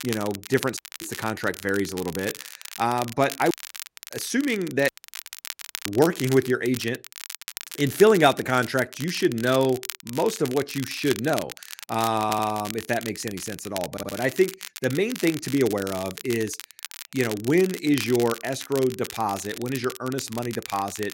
you know different states the contract varies a little bit uh, but i assuming that working with your agent in filling out the contract you should know most of what you should know um if that makes any sense at all but i think the main thing to be aware of is you know, when is your escrow deposit? When is your earnest money deposit